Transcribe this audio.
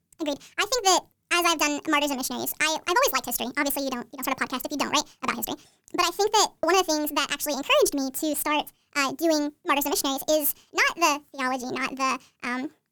Agreed. I think that as I've done Martyrs and Missionaries, I, I've always liked history. Obviously, you don't, you don't start a podcast if you don't, write about history. But I think that one of the things that actually encouraged me to start uh, doing Martyrs and Missionaries is not the theology, not the, um,